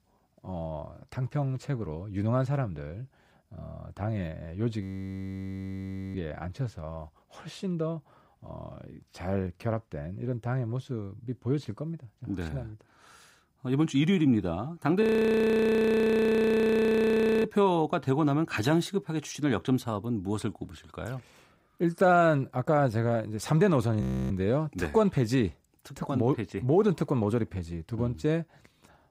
어, 탕평책으로 유능한 사람들, 어, 당의 요직에 앉혀서 훨씬 더 어~ 잘 결합된 이런 당의 모습이 보여질 겁니다 어~ 네. 이번 주 일요일입니다 당 대표가 되고 나면 가장 시급하게 추진할 역점사업은 무엇을 꼽으실까요 일단 아까 제가 이제 (3대) 노선인데요 네. 특권 폐지 특권, 특권 모, 폐지. 모든 특권 모조리 폐지 두 번째 음.